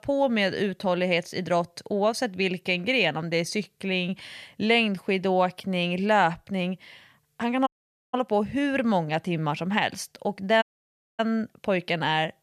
på med uthållighetsidrott oavsett vilken gren, om det är cykling, längdskidåkning, löpning. Han kan hålla på hur många timmar som helst och den pojken är